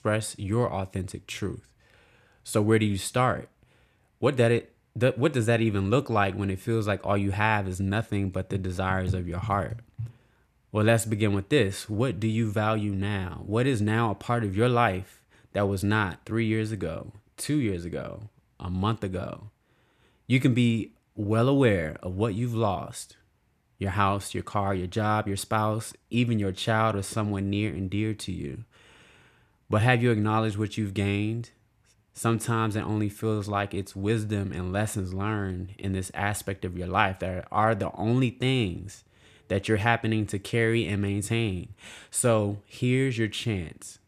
your authentic truth. So, where do you start? What, did it, th- what does that even look like when it feels like all you have is nothing but the desires of your heart? Well, let's begin with this. What do you value now? What is now a part of your life that was not three years ago, two years ago, a month ago? You can be well aware of what you've lost your house, your car, your job, your spouse, even your child, or someone near and dear to you. But have you acknowledged what you've gained? Sometimes it only feels like it's wisdom and lessons learned in this aspect of your life that are the only things. That you're happening to carry and maintain. So here's your chance